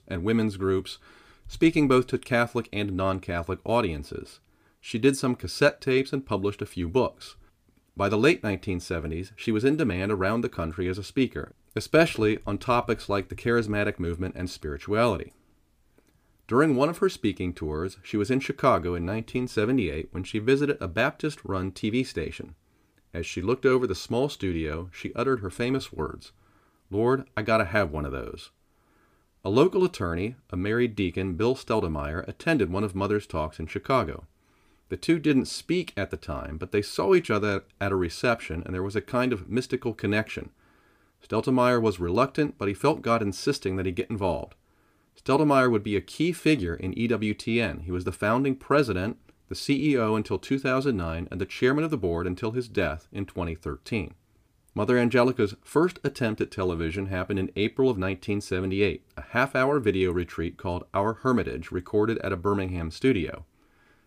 and women's groups, speaking both to Catholic and non Catholic audiences. She did some cassette tapes and published a few books. By the late 1970s, she was in demand around the country as a speaker. Especially on topics like the charismatic movement and spirituality. During one of her speaking tours, she was in Chicago in 1978 when she visited a Baptist run TV station. As she looked over the small studio, she uttered her famous words Lord, I gotta have one of those. A local attorney, a married deacon, Bill Steldemeyer, attended one of Mother's talks in Chicago. The two didn't speak at the time, but they saw each other at a reception and there was a kind of mystical connection. Steltemeyer was reluctant, but he felt God insisting that he get involved. Steltemeyer would be a key figure in EWTN. He was the founding president, the CEO until 2009, and the chairman of the board until his death in 2013. Mother Angelica's first attempt at television happened in April of 1978, a half hour video retreat called Our Hermitage, recorded at a Birmingham studio.